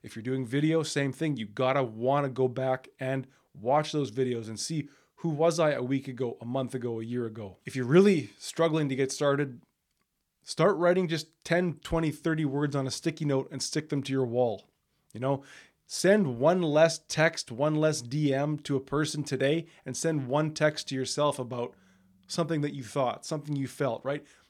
if you're doing video same thing you gotta to want to go back and watch those videos and see who was I a week ago, a month ago, a year ago. If you're really struggling to get started, start writing just 10, 20, 30 words on a sticky note and stick them to your wall. You know, send one less text, one less DM to a person today and send one text to yourself about something that you thought, something you felt, right?